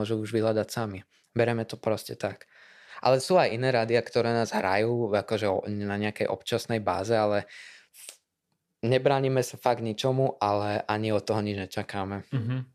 už vyladať sami, bereme to proste tak ale sú aj iné rádia ktoré nás hrajú akože na nejakej občasnej báze ale nebránime sa fakt ničomu, ale ani od toho nič nečakáme. Uh -huh.